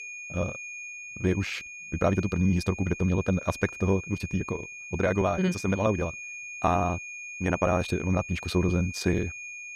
uh, vy už vyprávíte tu první historku, kde to mělo ten aspekt toho určitý jako odreagování, mm-hmm. co jsem nemohla udělat. A... Mě napadá, ještě, mám rád knížku sourozenci